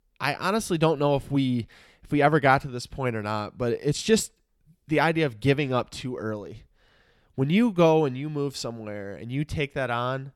i honestly don't know if we if we ever got to this point or not but it's just the idea of giving up too early when you go and you move somewhere and you take that on